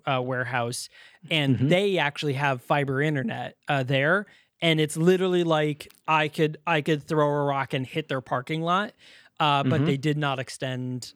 uh, warehouse, and mm-hmm. they actually have fiber internet uh, there. And it's literally like I could I could throw a rock and hit their parking lot, uh, but mm-hmm. they did not extend